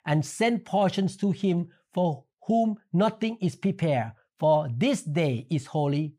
and send portions to him for whom nothing is prepared, for this day is holy